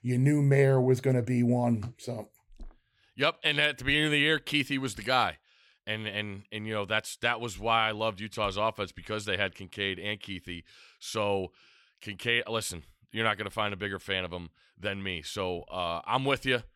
You knew Mayer was going to be one. So, yep. And at the beginning of the year, Keithy was the guy, and and and you know that's that was why I loved Utah's offense because they had Kincaid and Keithy. So Kincaid, listen, you're not going to find a bigger fan of him than me. So uh, I'm with you.